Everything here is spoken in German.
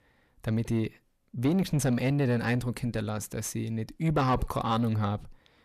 damit ich wenigstens am Ende den Eindruck hinterlasse, dass ich nicht überhaupt keine Ahnung habe